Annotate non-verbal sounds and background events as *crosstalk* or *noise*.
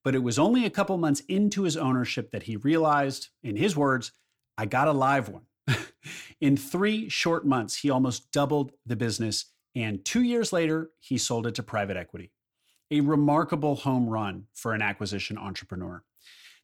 But it was only a couple months into his ownership that he realized, in his words, I got a live one. *laughs* in three short months, he almost doubled the business, and two years later, he sold it to private equity. A remarkable home run for an acquisition entrepreneur.